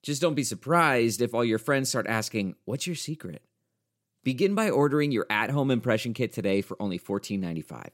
Just don't be surprised if all your friends start asking, "What's your secret?" Begin by ordering your at-home impression kit today for only